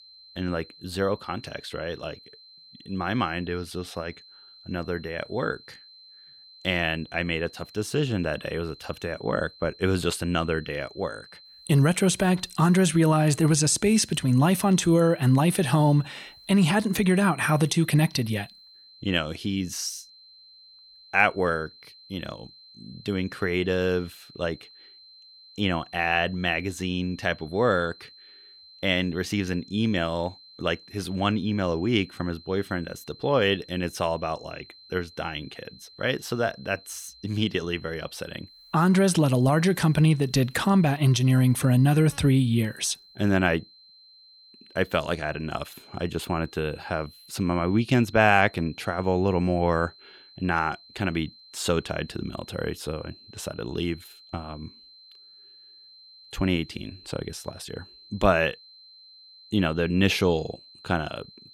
and like zero context, right? Like in my mind, it was just like another day at work. And I made a tough decision that day. It was a tough day at work, but it was just another day at work. In retrospect, Andres realized there was a space between life on tour and life at home, and he hadn't figured out how the two connected yet. You know, he's at work, you know, doing creative, like, you know, ad magazine type of work and receives an email like his one email a week from his boyfriend that's deployed and it's all about like there's dying kids right so that that's immediately very upsetting andres led a larger company that did combat engineering for another three years and then i i felt like i had enough i just wanted to have some of my weekends back and travel a little more and not kind of be so tied to the military so i decided to leave um 2018 so i guess last year but you know the initial kind of